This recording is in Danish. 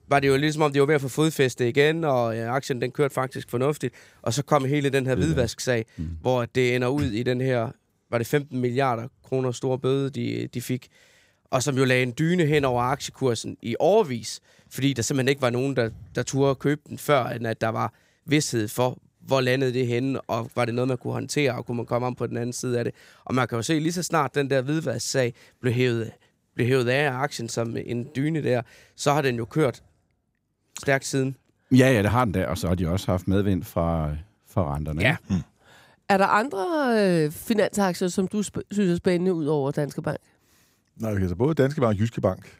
var det jo ligesom om, de var ved at få fodfæste igen, og aktien den kørte faktisk fornuftigt, og så kom hele den her hvidvasksag, hvor det ender ud i den her var det 15 milliarder kroner store bøde, de, de fik og som jo lagde en dyne hen over aktiekursen i overvis, fordi der simpelthen ikke var nogen, der, der turde købe den før, end at der var vidsthed for, hvor landet det henne, og var det noget, man kunne håndtere, og kunne man komme om på den anden side af det. Og man kan jo se, lige så snart den der hvidværdssag blev hævet, blev hævet af aktien som en dyne der, så har den jo kørt stærkt siden. Ja, ja, det har den der, og så har de også haft medvind fra, fra renterne. Ja. Hmm. Er der andre finansaktier, som du sp- synes er spændende ud over Danske Bank? Nej, okay, så altså, både Danske Bank og Jyske Bank